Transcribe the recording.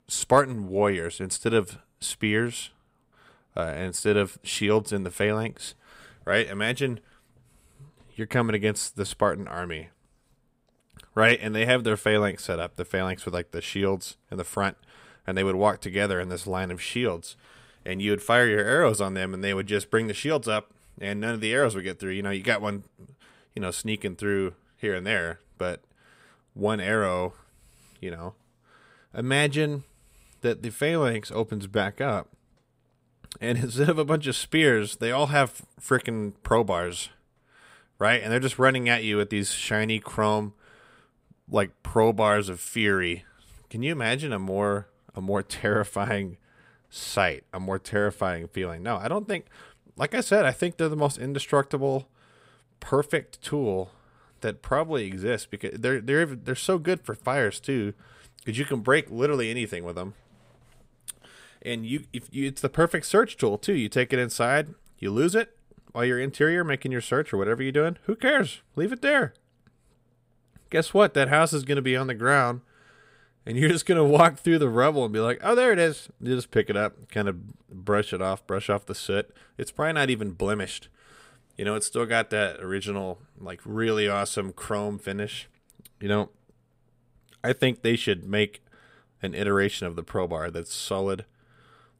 Spartan warriors, instead of spears, uh, instead of shields in the phalanx right imagine you're coming against the spartan army right and they have their phalanx set up the phalanx with like the shields in the front and they would walk together in this line of shields and you would fire your arrows on them and they would just bring the shields up and none of the arrows would get through you know you got one you know sneaking through here and there but one arrow you know imagine that the phalanx opens back up and instead of a bunch of spears they all have freaking pro bars right and they're just running at you with these shiny chrome like pro bars of fury can you imagine a more a more terrifying sight a more terrifying feeling no i don't think like i said i think they're the most indestructible perfect tool that probably exists because they they they're so good for fires too cuz you can break literally anything with them and you, if you, it's the perfect search tool, too. You take it inside, you lose it while you're interior making your search or whatever you're doing. Who cares? Leave it there. Guess what? That house is going to be on the ground, and you're just going to walk through the rubble and be like, oh, there it is. You just pick it up, kind of brush it off, brush off the soot. It's probably not even blemished. You know, it's still got that original, like, really awesome chrome finish. You know, I think they should make an iteration of the Pro Bar that's solid.